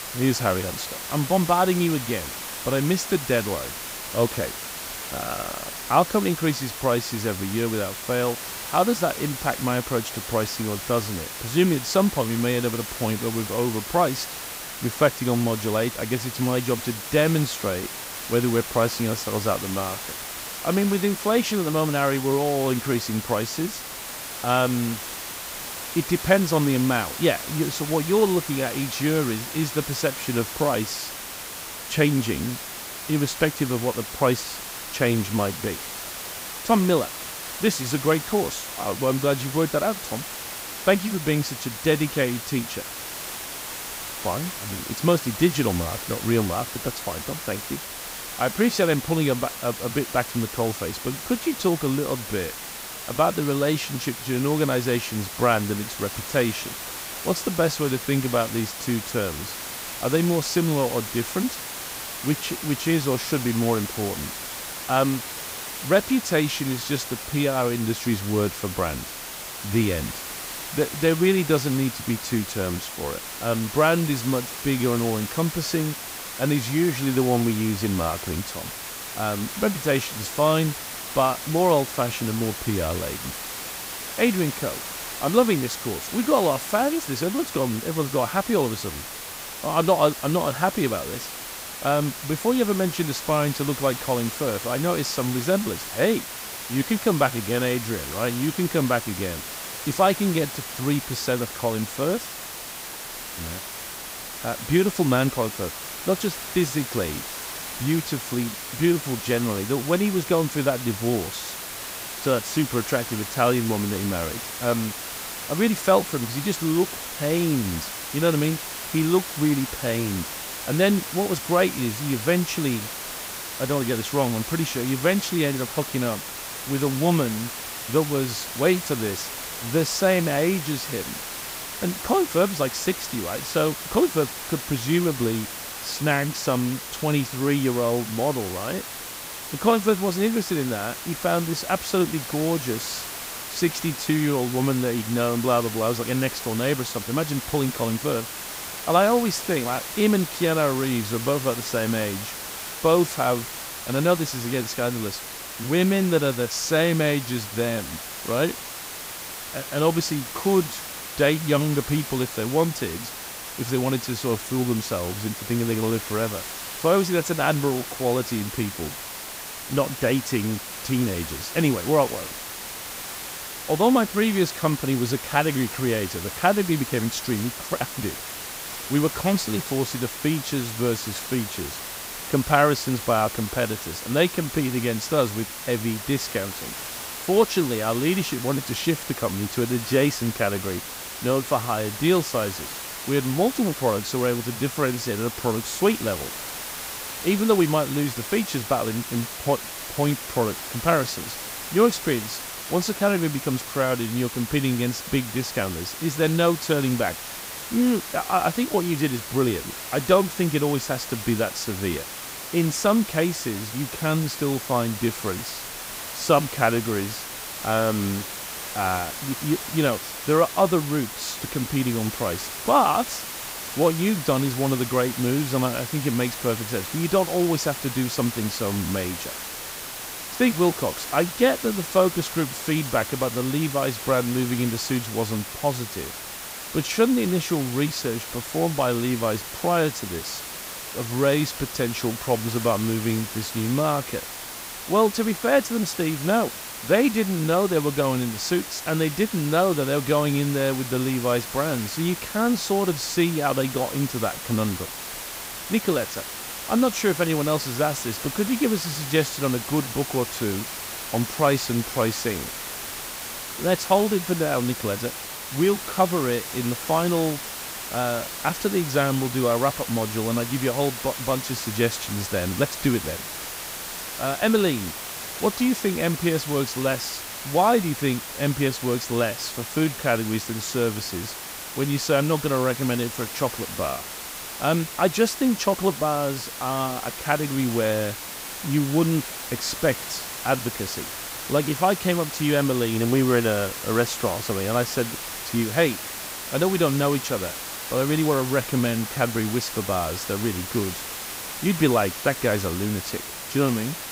Here's Harry Hunt stuff. I'm bombarding you again, but I missed the deadline. Okay. Uh, our company increases prices every year without fail. How does that impact my approach to pricing or doesn't it? Presuming at some point we may end up at a point where we've overpriced. Reflecting on Module 8, I guess it's my job to demonstrate whether we're pricing ourselves out of the market. I mean, with inflation at the moment, Harry, we're all increasing prices. Um, it depends on the amount. Yeah. You, so, what you're looking at each year is, is the perception of price changing, irrespective of what the price change might be. Tom Miller, this is a great course. Uh, well, I'm glad you've worked that out, Tom. Thank you for being such a dedicated teacher. It's fine. I mean, it's mostly digital, Mark, not real, Mark, but that's fine, Tom. Thank you. I appreciate them pulling you a bit back from the coalface, but could you talk a little bit about the relationship between an organization's brand and its reputation? What's the best way to think about these two terms? Are they more similar or different? Which which is or should be more important? Um, reputation is just the PR industry's word for brand. The end. There really doesn't need to be two terms for it. Um, brand is much bigger and all-encompassing. And is usually the one we use in marketing. Tom, um, reputation is fine, but more old-fashioned and more PR laden. Adrian Coe, I'm loving this course. We've got a lot of fans. This everyone's gone. Everyone's got happy all of a sudden. I'm not. I'm not unhappy about this. Um, before you ever mentioned aspiring to look like Colin Firth, I noticed some resemblance. Hey, you can come back again, Adrian. Right? You can come back again. If I can get to three percent of Colin Firth, happy man, uh, beautiful man, Colin Firth. Not just physically, beautifully, beautiful generally. That when he was going through that divorce to that super attractive Italian woman that he married, um, I really felt for him because he just looked pained. You know what I mean? He looked really pained. And then what was great is he eventually, I don't want to get this wrong, I'm pretty sure he eventually ended up hooking up with a woman that was, wait for this, the same age as him. And Colin Firth was like 60, right? So Colin Firth could presumably snag some 23-year-old model, right? And Colin Firth wasn't interested in that. He found this absolutely gorgeous 62-year-old woman that he'd known, blah, blah, blah. It was like a next-door neighbour or something. Imagine pulling Colin Firth. And I always think, like, him and Keanu Reeves are both about the same age. Both have, and I know this is, again, scandalous, women that are the same age as them, right? And obviously could date younger people if they wanted... If they wanted to sort of fool themselves into thinking they're going to live forever, so obviously that's an admirable quality in people. Not dating teenagers, anyway. We're, all, well, we're off the point. Although my previous company was a category creator, the category became extremely crowded. We were constantly forced into features versus features comparisons by our competitors, and they compete against us with heavy discounting. Fortunately, our leadership wanted to shift the company to an adjacent category known for higher deal sizes. We had multiple products that were able to differentiate at a product suite level. Even though we might lose the features battle in point point product comparisons. In your experience, once a category becomes crowded and you're competing against big discounters, is there no turning back? I think what you did is brilliant. I don't think it always has to be that severe. In some cases, you can still find difference, subcategories, um, uh, you, you, you know, there are other routes to competing on price, but what you've done is one of the great moves, and I think it makes perfect sense. But you don't always have to do something so major. Steve Wilcox, I get that the focus group feedback about the Levi's brand moving into suits wasn't positive, but shouldn't the initial research performed by Levi's prior to this have raised potential problems about moving into this new market? Well, to be fair to them, Steve, no they didn't know they were going in the suits and they didn't know that they were going in there with the levi's brand. so you can sort of see how they got into that conundrum. nicoletta, i'm not sure if anyone else has asked this, but could you give us a suggestion on a good book or two on price and pricing? let's hold it for now, nicoletta. we'll cover it in the final uh, after the exam. we'll do our wrap-up module and i'll give you a whole b- bunch of suggestions then. let's do it then. Uh, emmeline. What do you think MPS works less? Why do you think MPS works less for food categories than services when you say, I'm not going to recommend it for a chocolate bar? Um, I just think chocolate bars are a category where you wouldn't expect advocacy. Like if I came up to you, Emmeline, and we were in a, a restaurant or something, and I said to you, Hey, I know we don't know each other, but I really want to recommend Cadbury Whisper bars. They're really good. You'd be like, That guy's a lunatic. Do you know what I mean?